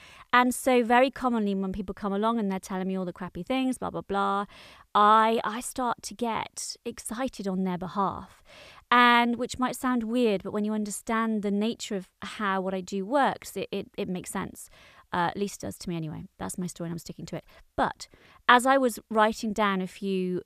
and so very commonly when people come along and they're telling me all the crappy things blah blah blah i i start to get excited on their behalf and which might sound weird, but when you understand the nature of how what I do works, it it, it makes sense. Uh, at least it does to me, anyway. That's my story, and I'm sticking to it. But as I was writing down a few